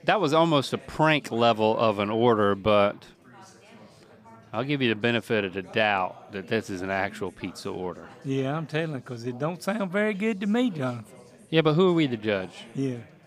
That was almost a prank level of an order, but I'll give you the benefit of the doubt that this is an actual pizza order. Yeah, I'm telling, because it don't sound very good to me, Jonathan. Yeah, but who are we to judge?